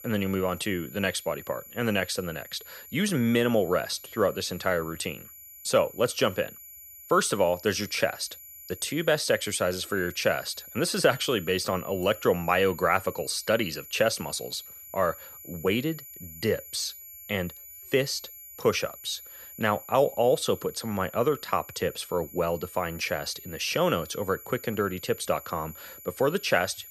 and then you'll move on to the next body part and the next and the next. Use minimal rest throughout this entire routine. So, let's jump in. First of all, there's your chest. The two best exercises for your chest, and this is actually based on electromyographical studies of chest muscles are weighted dips and fist Push-ups. Now, I'll also put some of my other top tips for a well-defined chest in the show notes over at QuickAndDirtyTips.com. But for the chest,